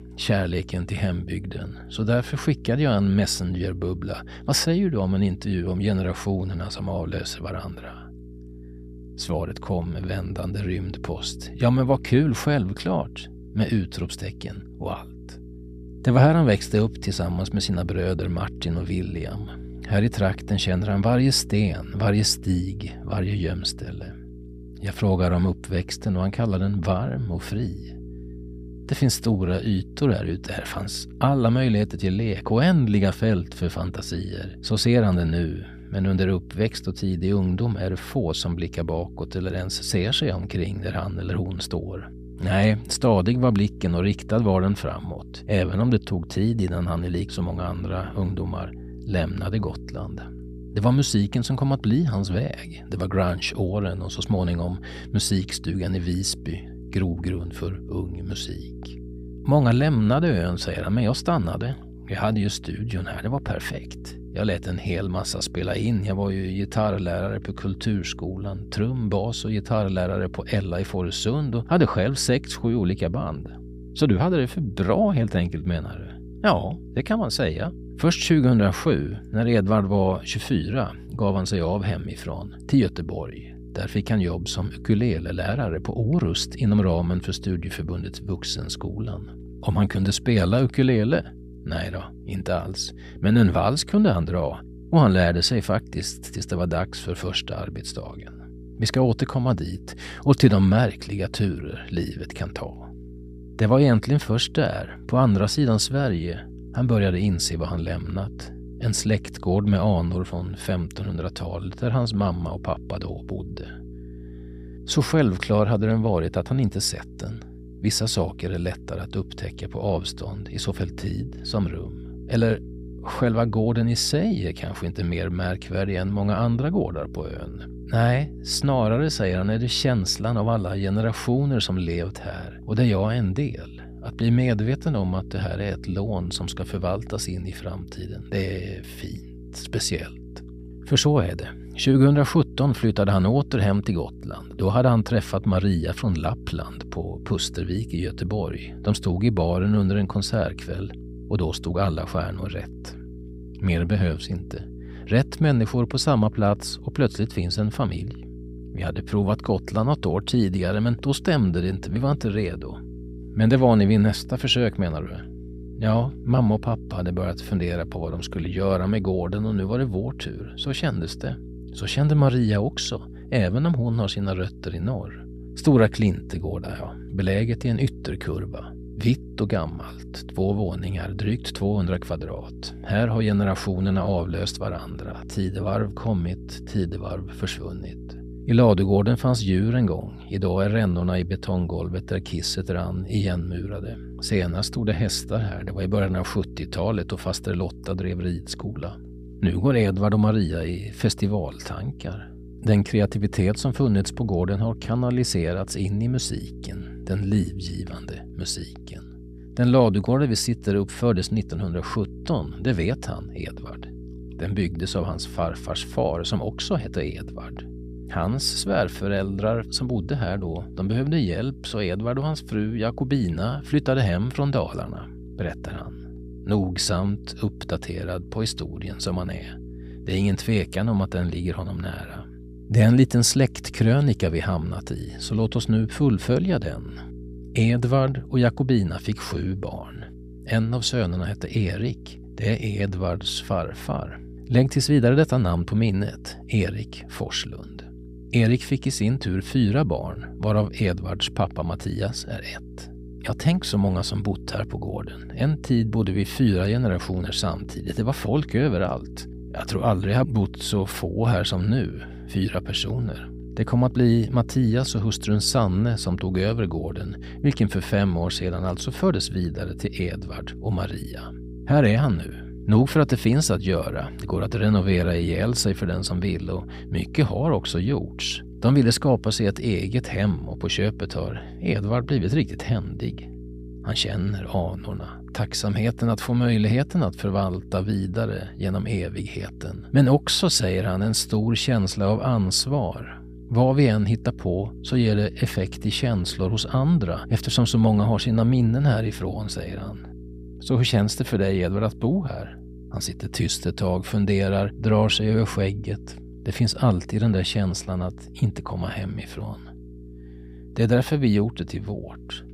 Kärleken till hembygden. Så därför skickade jag en messenger Vad säger du om en intervju om generationerna som avlöser varandra? Svaret kom med vändande rymdpost. Ja, men vad kul, självklart! Med utropstecken och allt. Det var här han växte upp tillsammans med sina bröder Martin och William. Här i trakten känner han varje sten, varje stig, varje gömställe. Jag frågar om uppväxten och han kallar den varm och fri. Det finns stora ytor här ute. Här fanns alla möjligheter till lek, och ändliga fält för fantasier. Så ser han det nu. Men under uppväxt och tidig ungdom är det få som blickar bakåt eller ens ser sig omkring där han eller hon står. Nej, stadig var blicken och riktad var den framåt, även om det tog tid innan han likt så många andra ungdomar lämnade Gotland. Det var musiken som kom att bli hans väg. Det var grungeåren och så småningom musikstugan i Visby, grogrund för ung musik. Många lämnade ön, säger han, men jag stannade. Jag hade ju studion här, det var perfekt. Jag lät en hel massa spela in. Jag var ju gitarrlärare på kulturskolan, trum-, bas och gitarrlärare på Ella i Fårösund och hade själv sex, sju olika band. Så du hade det för bra helt enkelt, menar du? Ja, det kan man säga. Först 2007, när Edvard var 24, gav han sig av hemifrån, till Göteborg. Där fick han jobb som ukulelelärare på Årust inom ramen för Studieförbundets Vuxenskolan. Om han kunde spela ukulele Nej då, inte alls. Men en vals kunde han dra och han lärde sig faktiskt tills det var dags för första arbetsdagen. Vi ska återkomma dit och till de märkliga turer livet kan ta. Det var egentligen först där, på andra sidan Sverige, han började inse vad han lämnat. En släktgård med anor från 1500-talet där hans mamma och pappa då bodde. Så självklar hade den varit att han inte sett den, Vissa saker är lättare att upptäcka på avstånd, i såväl tid som rum. Eller, själva gården i sig är kanske inte mer märkvärdig än många andra gårdar på ön. Nej, snarare, säger han, är det känslan av alla generationer som levt här, och det är jag är en del. Att bli medveten om att det här är ett lån som ska förvaltas in i framtiden, det är fint. Speciellt. För så är det. 2017 flyttade han åter hem till Gotland. Då hade han träffat Maria från Lappland på Pustervik i Göteborg. De stod i baren under en konsertkväll och då stod alla stjärnor rätt. Mer behövs inte. Rätt människor på samma plats och plötsligt finns en familj. Vi hade provat Gotland ett år tidigare men då stämde det inte. Vi var inte redo. Men det var ni vid nästa försök menar du? Ja, mamma och pappa hade börjat fundera på vad de skulle göra med gården och nu var det vår tur. Så kändes det. Så kände Maria också, även om hon har sina rötter i norr. Stora Klintegårda, ja, beläget i en ytterkurva. Vitt och gammalt. Två våningar, drygt 200 kvadrat. Här har generationerna avlöst varandra. Tidevarv kommit, tidevarv försvunnit. I ladugården fanns djur en gång. Idag är rännorna i betonggolvet där kisset rann igenmurade. Senast stod det hästar här. Det var i början av 70-talet, och faster Lotta drev ridskola. Nu går Edvard och Maria i festivaltankar. Den kreativitet som funnits på gården har kanaliserats in i musiken, den livgivande musiken. Den ladugård vi sitter uppfördes 1917, det vet han, Edvard. Den byggdes av hans farfars far, som också hette Edvard. Hans svärföräldrar, som bodde här då, de behövde hjälp, så Edvard och hans fru Jakobina flyttade hem från Dalarna, berättar han nogsamt uppdaterad på historien som han är. Det är ingen tvekan om att den ligger honom nära. Det är en liten släktkrönika vi hamnat i, så låt oss nu fullfölja den. Edvard och Jakobina fick sju barn. En av sönerna hette Erik. Det är Edvards farfar. Lägg tills vidare detta namn på minnet, Erik Forslund. Erik fick i sin tur fyra barn, varav Edvards pappa Mattias är ett. Jag tänkt så många som bott här på gården. En tid bodde vi fyra generationer samtidigt. Det var folk överallt. Jag tror aldrig jag har bott så få här som nu, fyra personer. Det kom att bli Mattias och hustrun Sanne som tog över gården, vilken för fem år sedan alltså fördes vidare till Edvard och Maria. Här är han nu. Nog för att det finns att göra. Det går att renovera ihjäl sig för den som vill och mycket har också gjorts. De ville skapa sig ett eget hem och på köpet har Edvard blivit riktigt händig. Han känner anorna, tacksamheten att få möjligheten att förvalta vidare genom evigheten. Men också, säger han, en stor känsla av ansvar. Vad vi än hittar på så ger det effekt i känslor hos andra, eftersom så många har sina minnen härifrån, säger han. Så hur känns det för dig, Edvard, att bo här? Han sitter tyst ett tag, funderar, drar sig över skägget, det finns alltid den där känslan att inte komma hemifrån. Det är därför vi gjort det till vårt,